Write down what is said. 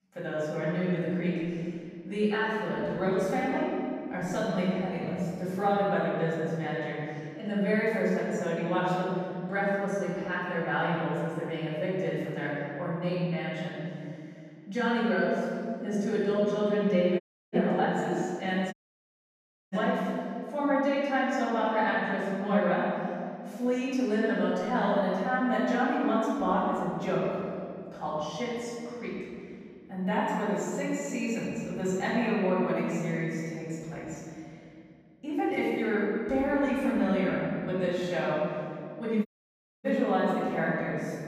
For those who are new to the creek, the affluent Rose family are suddenly penniless, defrauded by their business manager. In the very first episode, you watch them breathlessly pack their valuables as they're being evicted from their ornate mansion. Johnny Rose, his two adult children, David and Alexis, and his wife, former daytime soap opera actress Moira, flee to live in a motel in a town that Johnny once bought as a joke called Schitt's Creek. And that's where the six seasons of this Emmy Award-winning series takes place. Even if you're barely familiar with this show, when you visualize the characters,